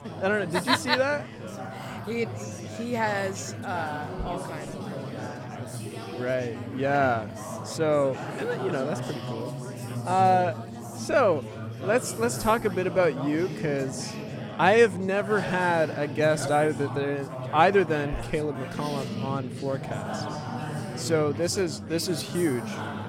I don't know. Did you see that? He he has uh, all kinds of little buildings there. Right. Yeah. So and you know that's pretty cool. Uh. So. Let's, let's talk a bit about you, because I have never had a guest either than either than Caleb McCollum on Floorcast. So this is, this is huge,